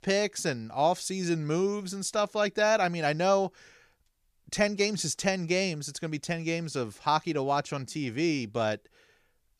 picks and off-season moves and stuff like that i mean i know 10 games is 10 games it's gonna be 10 games of hockey to watch on tv but